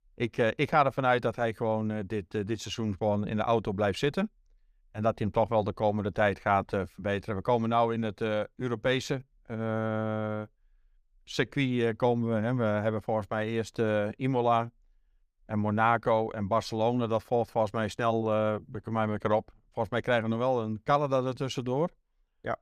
Ik, uh, ik ga er vanuit dat hij gewoon uh, dit, uh, dit seizoen gewoon in de auto blijft zitten en dat hij hem toch wel de komende tijd gaat uh, verbeteren. We komen nu in het uh, Europese uh, circuit. Komen we, hè. we hebben volgens mij eerst uh, Imola en Monaco en Barcelona. Dat volgt volgens mij snel bij uh, elkaar op. Volgens mij krijgen we nog wel een kalender tussendoor. Ja.